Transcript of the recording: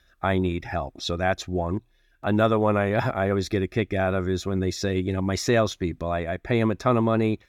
I need help. So that's one. Another one I, I always get a kick out of is when they say, you know, my salespeople, I, I pay them a ton of money